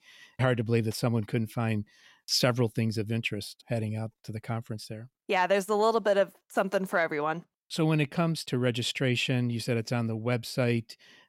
hard to believe that someone couldn't find several things of interest heading out to the conference there. Yeah, there's a little bit of something for everyone. So when it comes to registration, you said it's on the website.